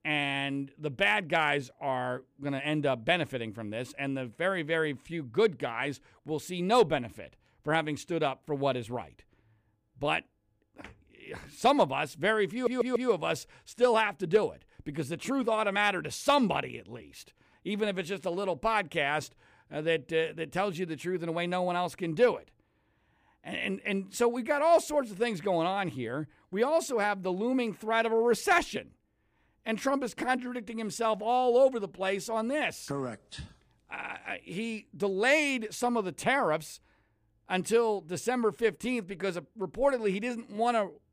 and the bad guys are going to end up benefiting from this, and the very, very few good guys will see no benefit for having stood up for what is right. But some of us, very few of us, still have to do it because the truth ought to matter to somebody at least, even if it's just a little podcast. That uh, that tells you the truth in a way no one else can do it, and, and and so we've got all sorts of things going on here. We also have the looming threat of a recession, and Trump is contradicting himself all over the place on this. Correct. Uh, he delayed some of the tariffs until December fifteenth because reportedly he didn't want to